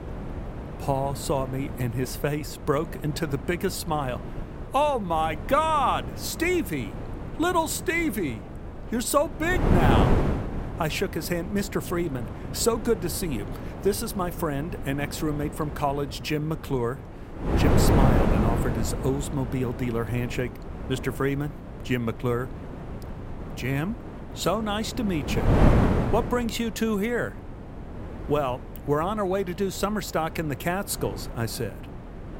Paul saw me and his face broke into the biggest smile. Oh my God! Stevie! Little Stevie! You're so big now! I shook his hand. Mr. Freeman, so good to see you. This is my friend and ex roommate from college, Jim McClure. Jim smiled and offered his Osmobile dealer handshake. Mr. Freeman, Jim McClure. Jim, so nice to meet you. What brings you two here? Well, we're on our way to do summer stock in the Catskills, I said.